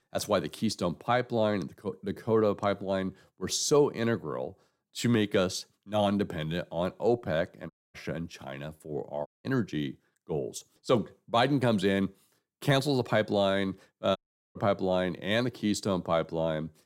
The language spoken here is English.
That's why the Keystone Pipeline and the Dakota Pipeline were so integral. To make us non-dependent on OPEC and Russia and China for our energy goals, so Biden comes in, cancels the pipeline, uh, Dakota pipeline and the Keystone pipeline,